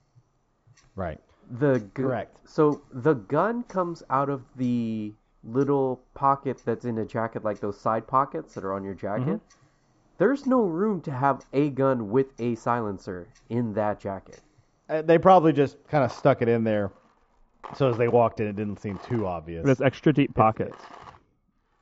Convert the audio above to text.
Right. The gu- correct. So the gun comes out of the little pocket that's in a jacket, like those side pockets that are on your jacket. Mm-hmm. There's no room to have a gun with a silencer in that jacket. And they probably just kind of stuck it in there. So as they walked in, it didn't seem too obvious. There's extra deep it pockets. Is